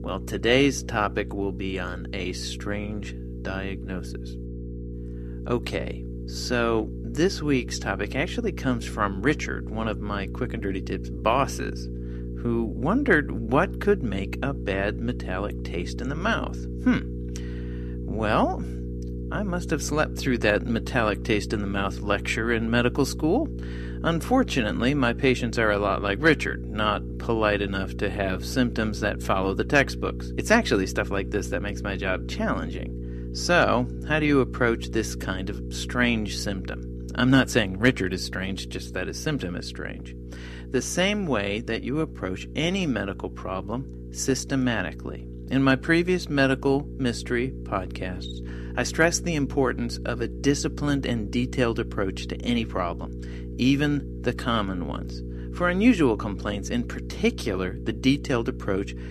Well, today's topic will be on a strange diagnosis. Okay, so this week's topic actually comes from Richard, one of my Quick and Dirty Tips bosses, who wondered what could make a bad metallic taste in the mouth. Hmm. Well,. I must have slept through that metallic taste in the mouth lecture in medical school. Unfortunately, my patients are a lot like Richard, not polite enough to have symptoms that follow the textbooks. It's actually stuff like this that makes my job challenging. So, how do you approach this kind of strange symptom? I'm not saying Richard is strange, just that his symptom is strange. The same way that you approach any medical problem systematically. In my previous medical mystery podcasts, I stress the importance of a disciplined and detailed approach to any problem, even the common ones. For unusual complaints, in particular, the detailed approach